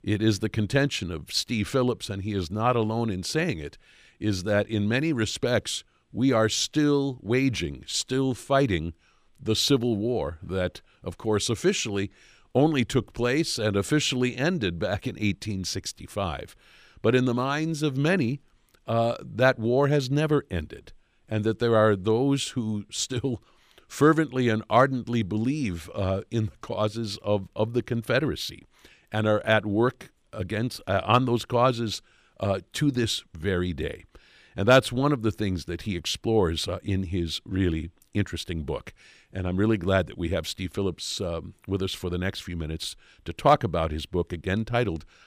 It is the contention of Steve Phillips, and he is not alone in saying it, is that in many respects we are still waging, still fighting the Civil War that, of course, officially only took place and officially ended back in 1865. But in the minds of many, uh, that war has never ended, and that there are those who still fervently and ardently believe uh, in the causes of, of the Confederacy and are at work against uh, on those causes uh, to this very day. and that's one of the things that he explores uh, in his really interesting book. and i'm really glad that we have steve phillips um, with us for the next few minutes to talk about his book again titled